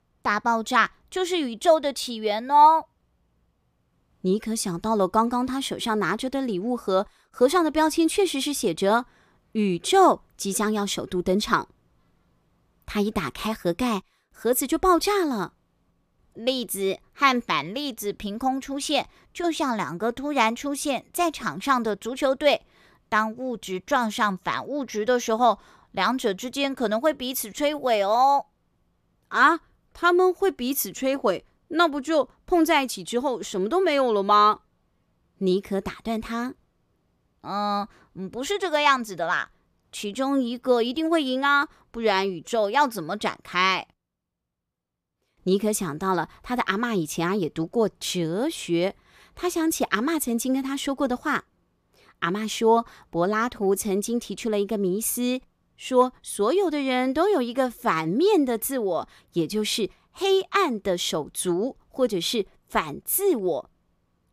大爆炸就是宇宙的起源哦。”尼可想到了刚刚他手上拿着的礼物盒，盒上的标签确实是写着“宇宙即将要首度登场”。他一打开盒盖，盒子就爆炸了。粒子和反粒子凭空出现，就像两个突然出现在场上的足球队。当物质撞上反物质的时候，两者之间可能会彼此摧毁哦。啊，他们会彼此摧毁，那不就碰在一起之后什么都没有了吗？尼克打断他：“嗯，不是这个样子的啦。其中一个一定会赢啊，不然宇宙要怎么展开？”你可想到了他的阿妈以前啊也读过哲学，他想起阿妈曾经跟他说过的话。阿妈说，柏拉图曾经提出了一个迷思，说所有的人都有一个反面的自我，也就是黑暗的手足或者是反自我